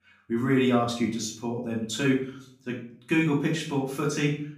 we really ask you to support them too. So, Google Pitch Sport Footy,